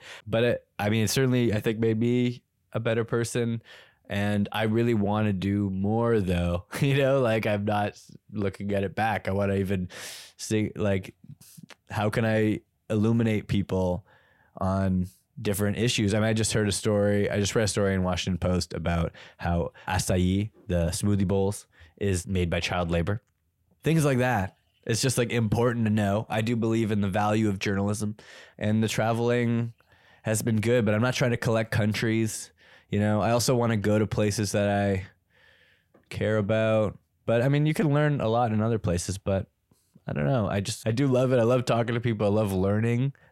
But it, I mean, it certainly, I think, made me a better person. And I really want to do more, though. You know, like I'm not looking at it back. I want to even see, like, how can I illuminate people on different issues. I mean I just heard a story, I just read a story in Washington Post about how açai, the smoothie bowls is made by child labor. Things like that. It's just like important to know. I do believe in the value of journalism and the traveling has been good, but I'm not trying to collect countries, you know. I also want to go to places that I care about. But I mean, you can learn a lot in other places, but i don't know i just i do love it i love talking to people i love learning